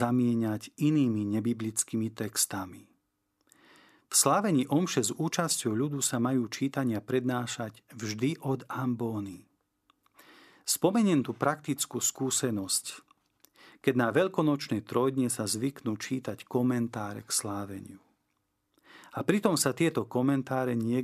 inými nebiblickými textami. V slávení omše s účasťou ľudu sa majú čítania prednášať vždy od ambóny. Spomeniem tu praktickú skúsenosť, keď na veľkonočnej trojdne sa zvyknú čítať komentáre k sláveniu. A pritom sa tieto komentáre